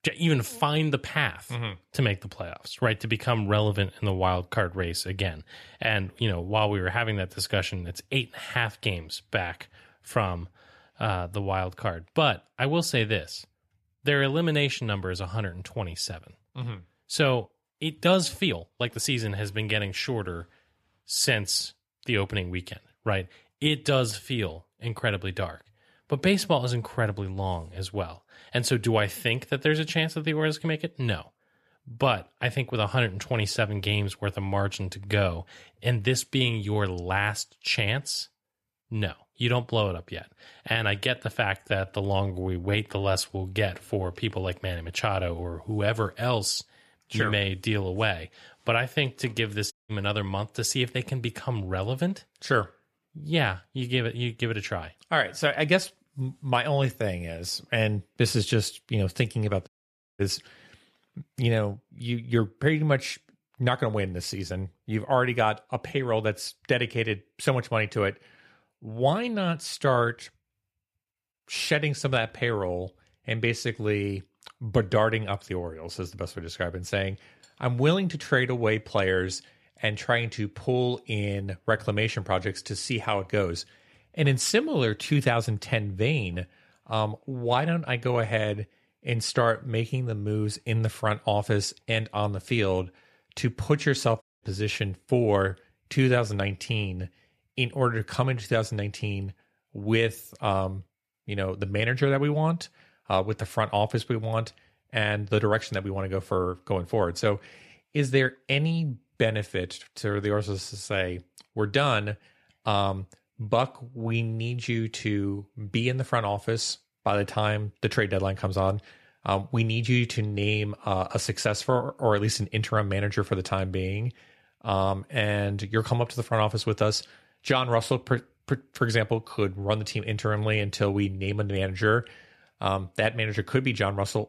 to even find the path mm-hmm. to make the playoffs, right? To become relevant in the wild card race again. And, you know, while we were having that discussion, it's eight and a half games back from uh, the wild card. But I will say this their elimination number is 127. Mm-hmm. So it does feel like the season has been getting shorter since. The opening weekend, right? It does feel incredibly dark, but baseball is incredibly long as well. And so, do I think that there's a chance that the Orioles can make it? No, but I think with 127 games worth of margin to go, and this being your last chance, no, you don't blow it up yet. And I get the fact that the longer we wait, the less we'll get for people like Manny Machado or whoever else. Sure. you may deal away but i think to give this team another month to see if they can become relevant sure yeah you give it you give it a try all right so i guess my only thing is and this is just you know thinking about the is you know you you're pretty much not going to win this season you've already got a payroll that's dedicated so much money to it why not start shedding some of that payroll and basically but darting up the Orioles is the best way to describe. it And saying, I'm willing to trade away players and trying to pull in reclamation projects to see how it goes. And in similar 2010 vein, um, why don't I go ahead and start making the moves in the front office and on the field to put yourself position for 2019 in order to come in 2019 with um, you know the manager that we want. Uh, with the front office, we want and the direction that we want to go for going forward. So, is there any benefit to the or to say we're done, um, Buck? We need you to be in the front office by the time the trade deadline comes on. Um, we need you to name uh, a successful or at least an interim manager for the time being, um, and you'll come up to the front office with us. John Russell, per, per, for example, could run the team internally until we name a manager. Um, that manager could be john russell